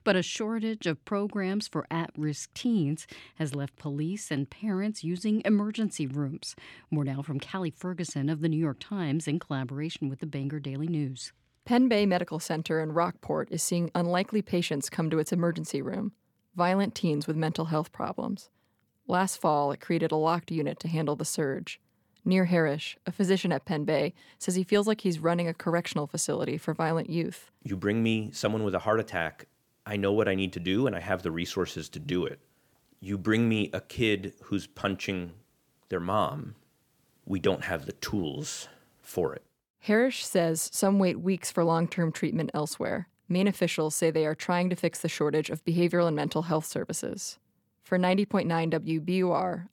but a shortage of programs for at-risk teens has left police and parents using emergency rooms. More now from Callie Ferguson of the New York Times in collaboration with the Bangor Daily News. Penn Bay Medical Center in Rockport is seeing unlikely patients come to its emergency room. Violent teens with mental health problems. Last fall it created a locked unit to handle the surge. Near Harish, a physician at Penn Bay, says he feels like he's running a correctional facility for violent youth. You bring me someone with a heart attack, I know what I need to do and I have the resources to do it. You bring me a kid who's punching their mom, we don't have the tools for it. Harish says some wait weeks for long term treatment elsewhere. Maine officials say they are trying to fix the shortage of behavioral and mental health services. For 90.9 WBUR,